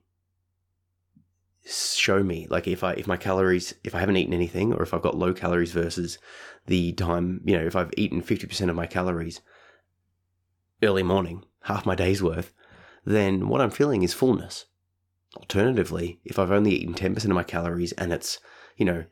show me. Like if I if my calories if I haven't eaten anything or if I've got low calories versus the time you know if I've eaten fifty percent of my calories early morning half my day's worth, then what I'm feeling is fullness. Alternatively, if I've only eaten ten percent of my calories and it's you know